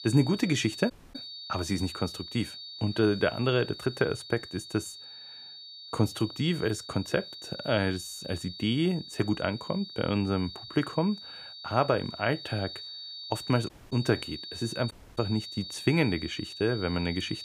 Das ist eine gute Geschichte, aber sie ist nicht konstruktiv. Und der andere, der dritte Aspekt ist, dass konstruktiv als Konzept, als, als Idee sehr gut ankommt bei unserem Publikum, aber im Alltag oftmals untergeht. Es ist einfach nicht die zwingende Geschichte. Wenn man eine